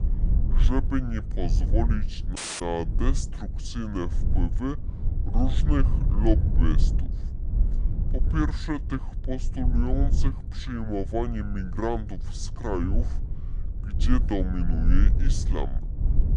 żeby nie pozwolić na destrukcyjne wpływy różnych lobbystów. Po pierwsze, tych postulujących przyjmowanie migrantów z krajów, gdzie dominuje islam.